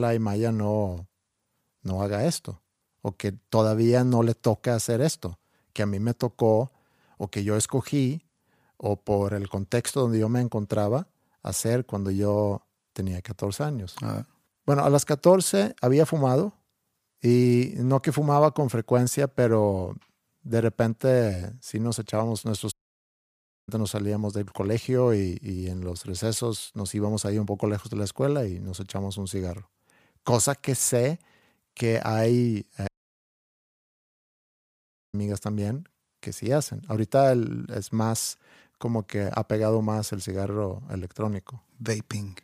y Maya no, no haga esto, o que todavía no le toca hacer esto, que a mí me tocó, o que yo escogí, o por el contexto donde yo me encontraba, hacer cuando yo. Tenía 14 años. Ah. Bueno, a las 14 había fumado. Y no que fumaba con frecuencia, pero de repente, si sí nos echábamos nuestros repente nos salíamos del colegio y, y en los recesos nos íbamos ahí un poco lejos de la escuela y nos echamos un cigarro. Cosa que sé que hay eh, amigas también, que sí hacen. Ahorita el, es más... Como que ha pegado más el cigarro electrónico. Vaping,